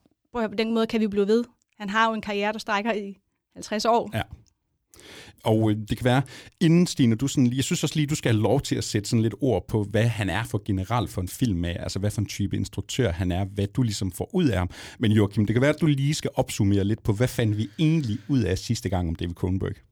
på den måde kan vi blive ved. Han har jo en karriere, der strækker i 50 år. Ja. Og det kan være, inden Stine, du sådan, jeg synes også lige, du skal have lov til at sætte sådan lidt ord på, hvad han er for generelt for en film af, altså hvad for en type instruktør han er, hvad du ligesom får ud af ham. Men Joachim, det kan være, at du lige skal opsummere lidt på, hvad fandt vi egentlig ud af sidste gang om David Cronenberg?